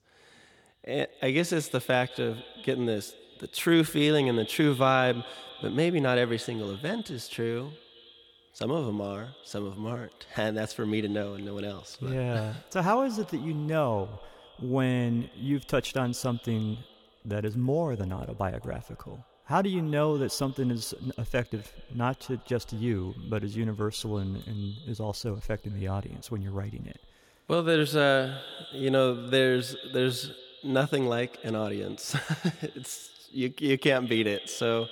it, I guess it's the fact of getting this, the true feeling and the true vibe, but maybe not every single event is true. Some of them are, some of them aren't. And that's for me to know and no one else. But. Yeah. So, how is it that you know when you've touched on something that is more than autobiographical? How do you know that something is effective, not to just to you, but is universal and, and is also affecting the audience when you're writing it? well there's uh you know there's there's nothing like an audience it's you you can't beat it so